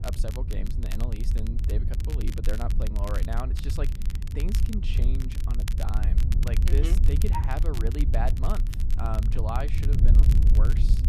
up several games in the NL East, and they've become believe, but they're not playing well right now. And it's just like things can change on a dime, like mm-hmm. this. They could have a really bad month. Um, July should have been worse